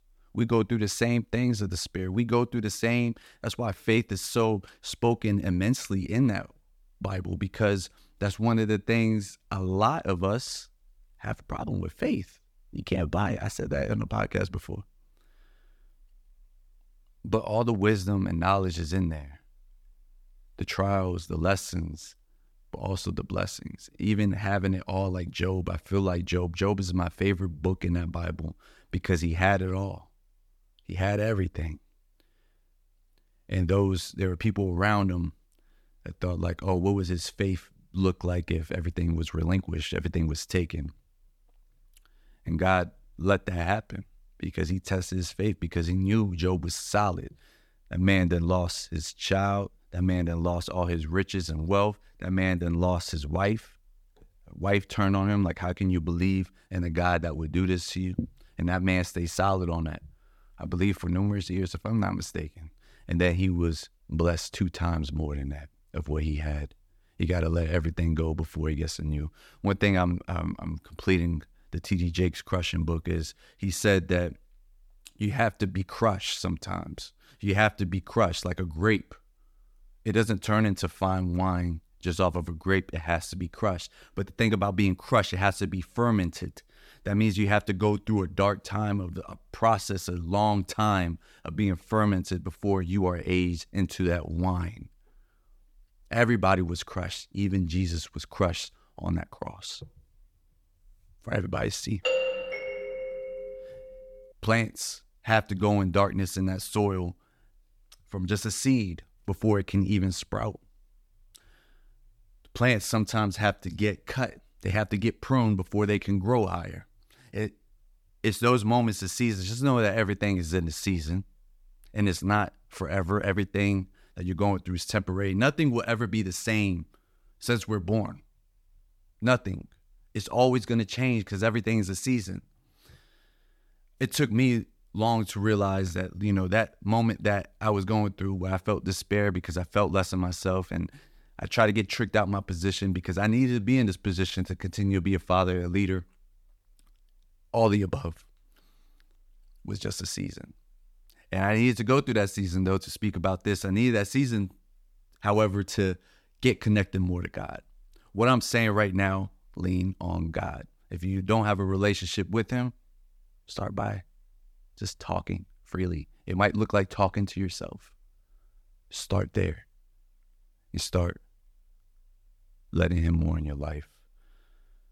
We go through the same things of the Spirit. We go through the same. That's why faith is so spoken immensely in that Bible, because that's one of the things a lot of us have a problem with faith. You can't buy it. I said that on the podcast before. But all the wisdom and knowledge is in there. The trials, the lessons, but also the blessings. Even having it all like Job. I feel like Job. Job is my favorite book in that Bible because he had it all. He had everything. And those, there were people around him that thought, like, oh, what was his faith look like if everything was relinquished, everything was taken? And God let that happen because he tested his faith because he knew Job was solid. That man then lost his child. That man then lost all his riches and wealth. That man then lost his wife. Wife turned on him. Like, how can you believe in a God that would do this to you? And that man stayed solid on that. I believe for numerous years, if I'm not mistaken, and that he was blessed two times more than that of what he had. You got to let everything go before he gets a new. One thing I'm um, I'm completing the TD Jake's Crushing Book is he said that you have to be crushed sometimes. You have to be crushed like a grape. It doesn't turn into fine wine just off of a grape. It has to be crushed. But the thing about being crushed, it has to be fermented. That means you have to go through a dark time of the, a process, a long time of being fermented before you are aged into that wine. Everybody was crushed, even Jesus was crushed on that cross. For everybody to see. Plants have to go in darkness in that soil from just a seed before it can even sprout. Plants sometimes have to get cut, they have to get pruned before they can grow higher. It, it's those moments, of seasons. Just know that everything is in the season, and it's not forever. Everything that you're going through is temporary. Nothing will ever be the same since we're born. Nothing. It's always going to change because everything is a season. It took me long to realize that you know that moment that I was going through where I felt despair because I felt less of myself, and I tried to get tricked out my position because I needed to be in this position to continue to be a father, a leader. All the above was just a season. And I needed to go through that season, though, to speak about this. I needed that season, however, to get connected more to God. What I'm saying right now lean on God. If you don't have a relationship with Him, start by just talking freely. It might look like talking to yourself. Start there. You start letting Him more in your life.